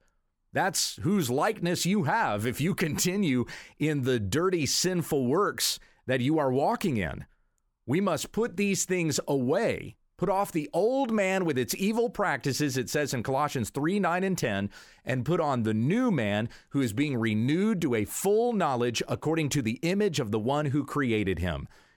That's whose likeness you have if you continue in the dirty, sinful works that you are walking in. We must put these things away. Put off the old man with its evil practices, it says in Colossians 3 9 and 10, and put on the new man who is being renewed to a full knowledge according to the image of the one who created him,